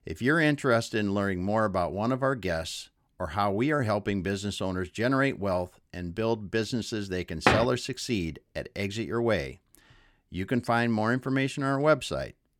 if you're interested in learning more about one of our guests or how we are helping business owners generate wealth and build businesses they can sell or succeed at exit your way you can find more information on our website